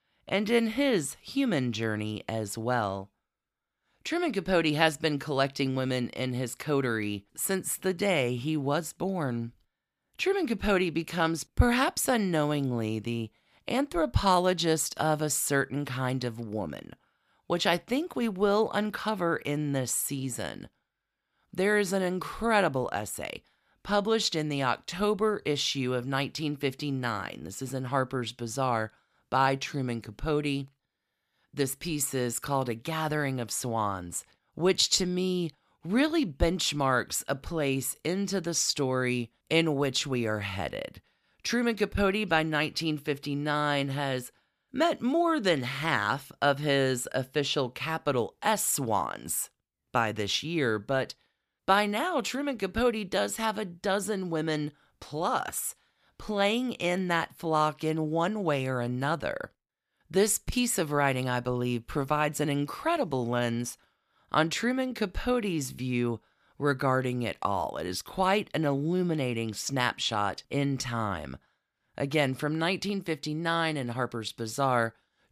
and in his human journey as well. Truman Capote has been collecting women in his coterie since the day he was born. Truman Capote becomes perhaps unknowingly the Anthropologist of a Certain Kind of Woman, which I think we will uncover in this season. There is an incredible essay published in the October issue of 1959. This is in Harper's Bazaar by Truman Capote. This piece is called A Gathering of Swans, which to me really benchmarks a place into the story in which we are headed. Truman Capote by 1959 has met more than half of his official capital S swans by this year, but by now Truman Capote does have a dozen women plus playing in that flock in one way or another. This piece of writing, I believe, provides an incredible lens on Truman Capote's view. Regarding it all, it is quite an illuminating snapshot in time. Again, from 1959 in Harper's Bazaar,